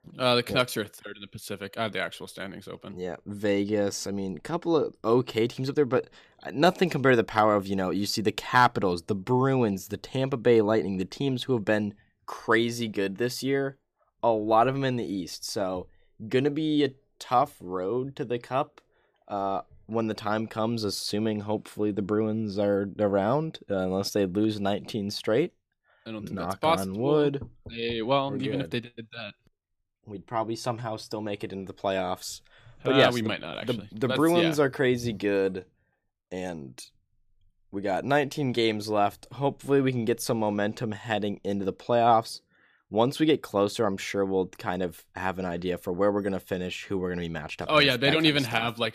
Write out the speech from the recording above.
Uh, the Canucks yeah. are third in the Pacific. I uh, have the actual standings open. Yeah, Vegas. I mean, a couple of okay teams up there, but nothing compared to the power of, you know, you see the Capitals, the Bruins, the Tampa Bay Lightning, the teams who have been crazy good this year, a lot of them in the East. So going to be a tough road to the Cup uh, when the time comes, assuming hopefully the Bruins are around, uh, unless they lose 19 straight. I don't think Knock that's possible. Knock on they, Well, They're even good. if they did that, We'd probably somehow still make it into the playoffs, but uh, yeah, we the, might not. Actually, the, the Bruins yeah. are crazy good, and we got 19 games left. Hopefully, we can get some momentum heading into the playoffs. Once we get closer, I'm sure we'll kind of have an idea for where we're gonna finish, who we're gonna be matched up. Oh yeah, that they that don't even have